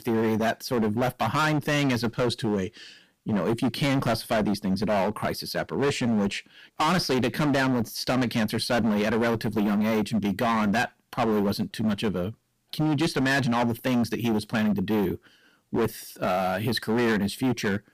theory, that sort of left behind thing, as opposed to a, you know, if you can classify these things at all, crisis apparition, which honestly, to come down with stomach cancer suddenly at a relatively young age and be gone, that probably wasn't too much of a. Can you just imagine all the things that he was planning to do with uh, his career and his future